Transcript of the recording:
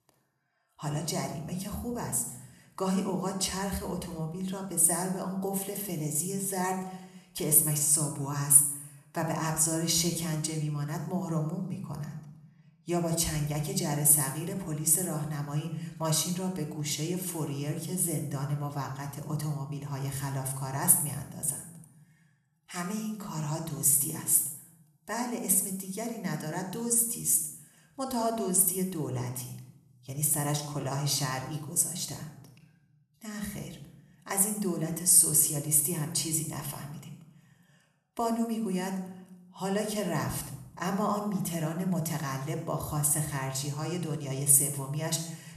حالا جریمه که خوب است گاهی اوقات چرخ اتومبیل را به ضرب آن قفل فلزی زرد که اسمش سابو است و به ابزار شکنجه میماند می میکند یا با چنگک جر سغیر پلیس راهنمایی ماشین را به گوشه فوریر که زندان موقت اتومبیل های خلافکار است میاندازند همه این کارها دزدی است بله اسم دیگری ندارد دزدی است منتها دزدی دولتی یعنی سرش کلاه شرعی گذاشتند نه خیر از این دولت سوسیالیستی هم چیزی نفهمیدیم بانو میگوید حالا که رفت اما آن آم میتران متقلب با خاص خرجی های دنیای سومیش